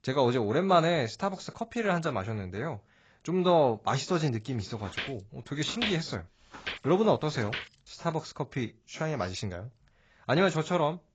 제가 어제 오랜만에 스타벅스 커피를 한잔 마셨는데요. 좀더 맛있어진 느낌이 있어가지고 되게 신기했어요. 여러분은 어떠세요? 스타벅스 커피 취향에 맞으신가요? 아니면 저처럼